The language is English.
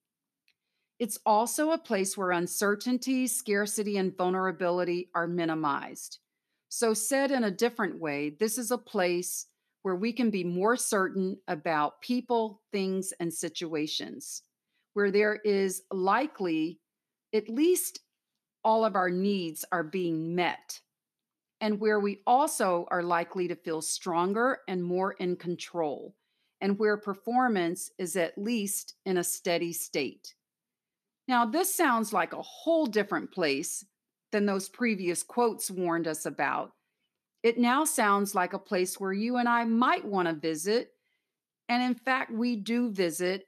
It's also a place where uncertainty, scarcity, and vulnerability are minimized. So, said in a different way, this is a place where we can be more certain about people, things, and situations, where there is likely at least all of our needs are being met, and where we also are likely to feel stronger and more in control, and where performance is at least in a steady state. Now, this sounds like a whole different place than those previous quotes warned us about. It now sounds like a place where you and I might want to visit. And in fact, we do visit,